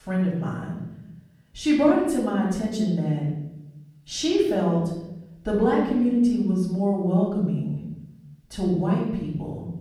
friend of mine, she brought it to my attention that she felt the black community was more welcoming to white people.